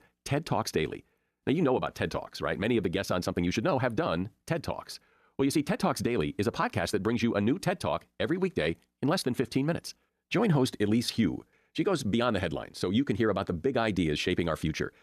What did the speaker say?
TED Talks Daily. Now, you know about TED Talks, right? Many of the guests on Something You Should Know have done TED Talks. Well, you see Ted Talks Daily is a podcast that brings you a new Ted Talk every weekday in less than 15 minutes. Join host Elise Hugh. She goes beyond the headlines so you can hear about the big ideas shaping our future.